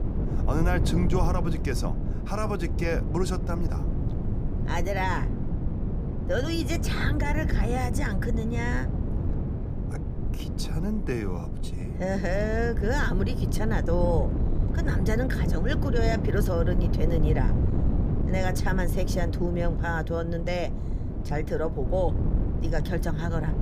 어느 날 증조 할아버지께서 할아버지께 물으셨답니다. 아들아 너도 이제 장가를 가야 하지 않겠느냐? 아, 귀찮은데요 아버지. 어허, 그 아무리 귀찮아도 그 남자는 가정을 꾸려야 비로소 어른이 되느니라. 내가 참한 섹시한 두명봐 두었는데 잘 들어보고 네가 결정하거라.